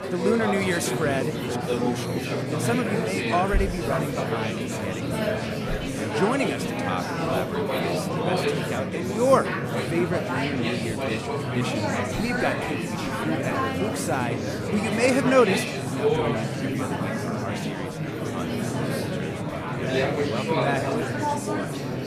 the Lunar New Year spread is crucial, and some of you may already be running behind getting the meal ready. Joining us to talk elaborate feasts, the best takeout, and your favorite Lunar New Year dish or tradition, we've got KQED Food Editor Luke Sai, who you may have noticed is now joining us every other week for our series on the food cultures of the Bay Area. Welcome back, Luke.